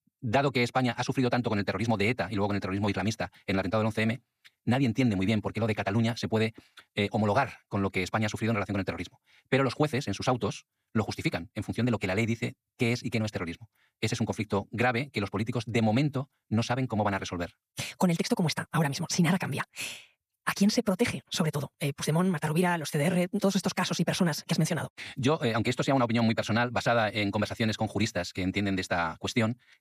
dado que España ha sufrido tanto con el terrorismo de ETA y luego con el terrorismo islamista en el atentado del 11M, Nadie entiende muy bien por qué lo de Cataluña se puede eh, homologar con lo que España ha sufrido en relación con el terrorismo. Pero los jueces en sus autos lo justifican en función de lo que la ley dice qué es y qué no es terrorismo. Ese es un conflicto grave que los políticos de momento no saben cómo van a resolver. Con el texto como está ahora mismo, si nada cambia, ¿a quién se protege sobre todo? Eh, Puzemón, Marta Rovira, los CDR, todos estos casos y personas que has mencionado. Yo, eh, aunque esto sea una opinión muy personal basada en conversaciones con juristas que entienden de esta cuestión,